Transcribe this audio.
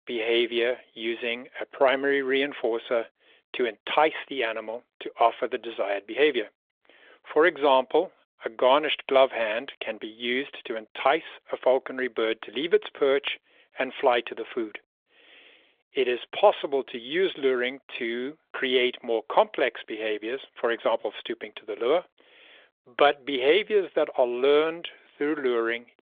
behavior using a primary reinforcer to entice the animal to offer the desired behavior. For example, a garnished glove hand can be used to entice a falconry bird to leave its perch and fly to the food. It is possible to use luring to create more complex behaviors, for example, stooping to the lure. But behaviors that are learned through luring